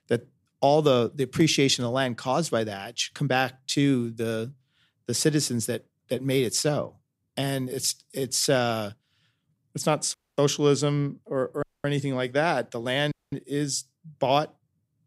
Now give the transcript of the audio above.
that all the the appreciation of the land caused by that should come back to the the citizens that that made it so, and it's it's uh it's not socialism or or anything like that. The land is bought.